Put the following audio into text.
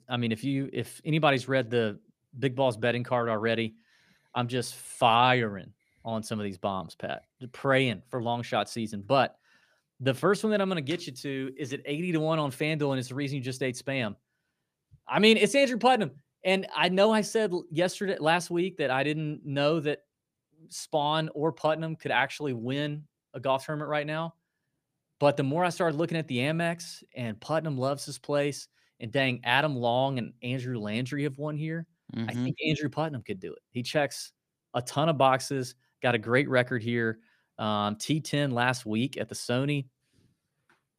I mean, if you, if anybody's read the Big Balls Betting Card already, I'm just firing on some of these bombs, Pat. They're praying for long shot season. But the first one that I'm going to get you to is at 80 to one on Fanduel, and it's the reason you just ate spam. I mean, it's Andrew Putnam. And I know I said yesterday, last week, that I didn't know that Spawn or Putnam could actually win a golf tournament right now. But the more I started looking at the Amex, and Putnam loves his place, and dang, Adam Long and Andrew Landry have won here, mm-hmm. I think Andrew Putnam could do it. He checks a ton of boxes, got a great record here. Um, T10 last week at the Sony.